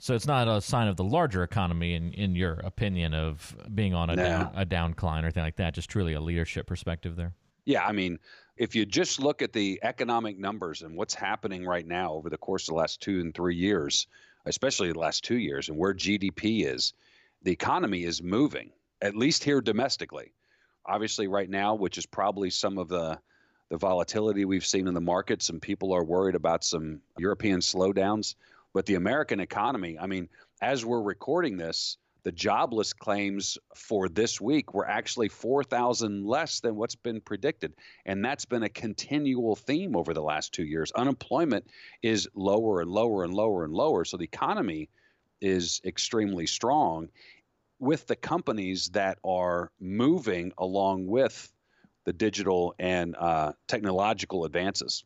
So it's not a sign of the larger economy, in, in your opinion, of being on a, no. down, a downcline or anything like that, just truly really a leadership perspective there? Yeah, I mean, if you just look at the economic numbers and what's happening right now over the course of the last two and three years, especially the last two years, and where GDP is, the economy is moving at least here domestically. Obviously, right now, which is probably some of the, the volatility we've seen in the markets. Some people are worried about some European slowdowns, but the American economy. I mean, as we're recording this. The jobless claims for this week were actually 4,000 less than what's been predicted. And that's been a continual theme over the last two years. Unemployment is lower and lower and lower and lower. So the economy is extremely strong with the companies that are moving along with the digital and uh, technological advances.